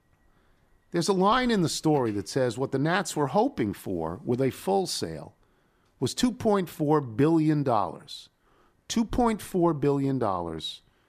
there's a line in the story that says what the Nats were hoping for with a full sale. Was $2.4 billion. $2.4 billion